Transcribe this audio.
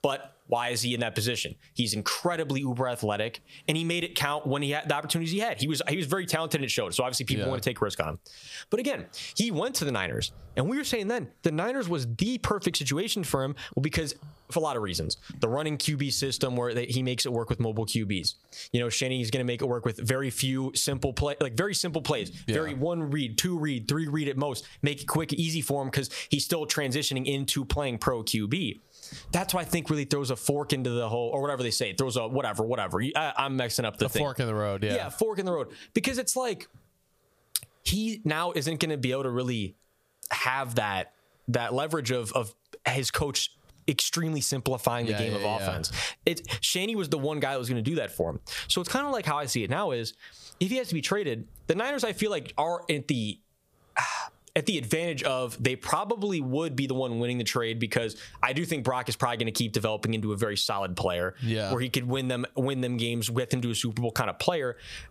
but why is he in that position he's incredibly uber athletic and he made it count when he had the opportunities he had he was he was very talented and it showed so obviously people yeah. want to take a risk on him but again he went to the niners and we were saying then the niners was the perfect situation for him because for a lot of reasons the running qb system where they, he makes it work with mobile qb's you know, Shanny is going to make it work with very few simple play, like very simple plays, yeah. very one read, two read, three read at most. Make it quick, easy for him because he's still transitioning into playing pro QB. That's why I think really throws a fork into the whole, or whatever they say, throws a whatever, whatever. I'm messing up the a thing. fork in the road. Yeah. yeah, fork in the road because it's like he now isn't going to be able to really have that that leverage of of his coach extremely simplifying the yeah, game yeah, of offense yeah. it's shaney was the one guy that was going to do that for him so it's kind of like how i see it now is if he has to be traded the niners i feel like are at the at the advantage of they probably would be the one winning the trade because i do think brock is probably going to keep developing into a very solid player yeah where he could win them win them games with him to a super bowl kind of player